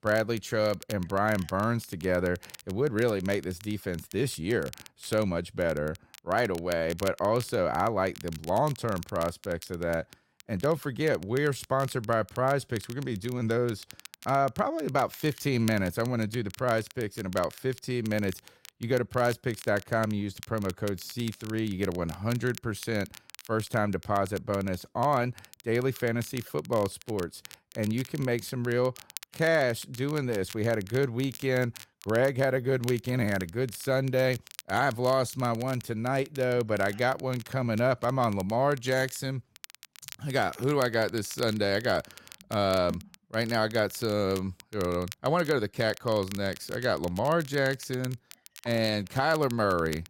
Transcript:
bradley chubb and brian burns together it would really make this defense this year so much better right away but also i like the long-term prospects of that and don't forget we're sponsored by prize picks we're going to be doing those uh probably about 15 minutes i want to do the prize picks in about 15 minutes you go to prize picks.com use the promo code c3 you get a 100% first time deposit bonus on daily fantasy football sports and you can make some real cash doing this we had a good weekend greg had a good weekend I had a good sunday i've lost my one tonight though but i got one coming up i'm on lamar jackson i got who do i got this sunday i got um, right now i got some here, hold on. i want to go to the cat calls next i got lamar jackson and kyler murray